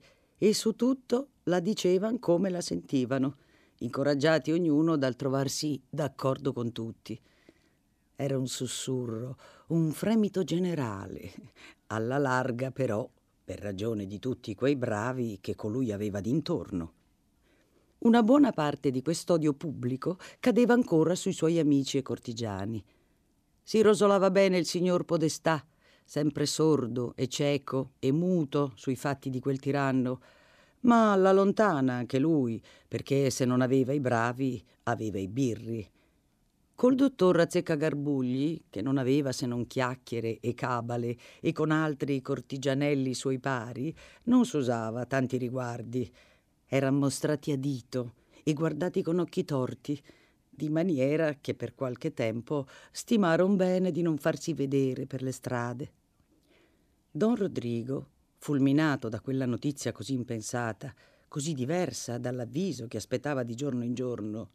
e su tutto la dicevan come la sentivano, incoraggiati ognuno dal trovarsi d'accordo con tutti. Era un sussurro, un fremito generale, alla larga, però, per ragione di tutti quei bravi che colui aveva dintorno. Una buona parte di quest'odio pubblico cadeva ancora sui suoi amici e cortigiani. Si rosolava bene il signor Podestà, sempre sordo e cieco e muto sui fatti di quel tiranno, ma alla lontana anche lui, perché se non aveva i bravi, aveva i birri. Col dottor Razzecca Garbugli, che non aveva se non chiacchiere e cabale e con altri cortigianelli suoi pari, non susava tanti riguardi, erano mostrati a dito e guardati con occhi torti, di maniera che per qualche tempo stimarono bene di non farsi vedere per le strade. Don Rodrigo, fulminato da quella notizia così impensata, così diversa dall'avviso che aspettava di giorno in giorno,